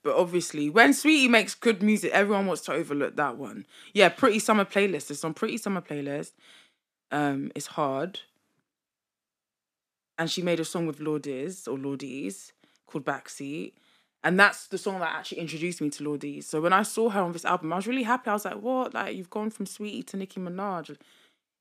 but obviously when sweetie makes good music everyone wants to overlook that one yeah pretty summer playlist it's on pretty summer playlist um it's hard and she made a song with Lordi's or Lorde's called Backseat. And that's the song that actually introduced me to Lordees. So when I saw her on this album, I was really happy. I was like, what? Like you've gone from Sweetie to Nicki Minaj